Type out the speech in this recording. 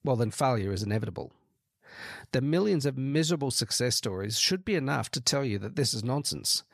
well, then failure is inevitable. The millions of miserable success stories should be enough to tell you that this is nonsense.